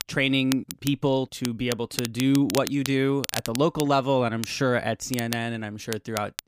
training people to be able to do what you do at the local level and I'm sure at CNN and I'm sure throughout